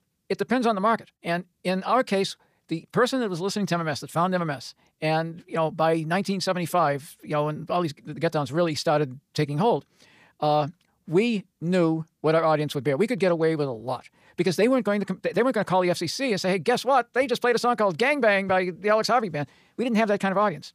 it depends on the market. And in our case, the person that was listening to MMS that found MMS, and you know, by 1975, you know, and all these the get downs really started. Taking hold, uh, we knew what our audience would bear. We could get away with a lot because they weren't going to com- they weren't going to call the f c c and say, "Hey, guess what? They just played a song called "Gang Bang" by the Alex harvey band, we didn 't have that kind of audience.